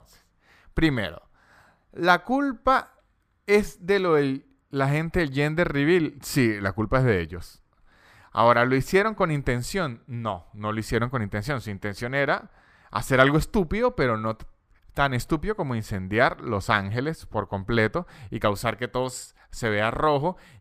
Primero, la culpa es de lo de la gente del Gender Reveal. Sí, la culpa es de ellos. Ahora, lo hicieron con intención? No, no lo hicieron con intención. Su intención era hacer algo estúpido, pero no tan estúpido como incendiar Los Ángeles por completo y causar que todo se vea rojo